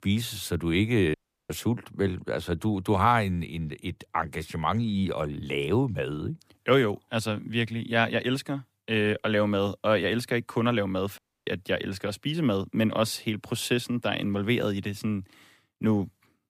så du ikke dør sult. Vel, altså, du, du har en, en, et engagement i at lave mad, ikke? Jo, jo. Altså, virkelig. Jeg, jeg elsker at lave mad, og jeg elsker ikke kun at lave mad, fordi at jeg elsker at spise mad, men også hele processen, der er involveret i det. Sådan, nu